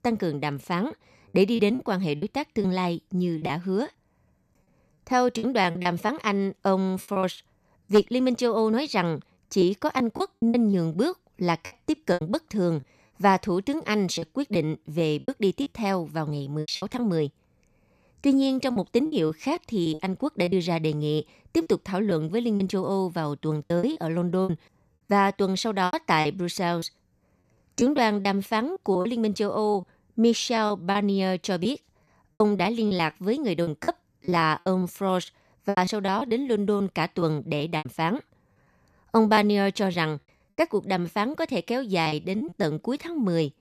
tăng cường đàm phán để đi đến quan hệ đối tác tương lai như đã hứa. Theo trưởng đoàn đàm phán Anh, ông Forge, việc Liên minh châu Âu nói rằng chỉ có Anh quốc nên nhường bước là cách tiếp cận bất thường và Thủ tướng Anh sẽ quyết định về bước đi tiếp theo vào ngày 16 tháng 10. Tuy nhiên trong một tín hiệu khác thì Anh Quốc đã đưa ra đề nghị tiếp tục thảo luận với Liên minh châu Âu vào tuần tới ở London và tuần sau đó tại Brussels. Trưởng đoàn đàm phán của Liên minh châu Âu, Michel Barnier cho biết ông đã liên lạc với người đồng cấp là ông Frost và sau đó đến London cả tuần để đàm phán. Ông Barnier cho rằng các cuộc đàm phán có thể kéo dài đến tận cuối tháng 10.